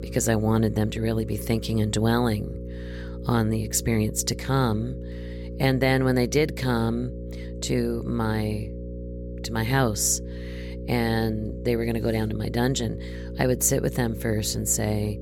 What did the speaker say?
because I wanted them to really be thinking and dwelling on the experience to come. and then when they did come to my to my house and they were going to go down to my dungeon, I would sit with them first and say.